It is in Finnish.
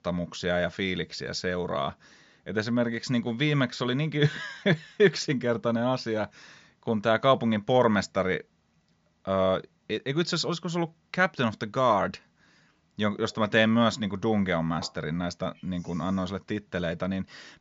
ja fiiliksiä seuraa. Et esimerkiksi niinku, viimeksi oli niin yksinkertainen asia, kun tämä kaupungin pormestari, uh, it, ei, olisiko se ollut Captain of the Guard, josta mä tein myös niin kuin Dungeon Masterin näistä niin annoisille titteleitä, niin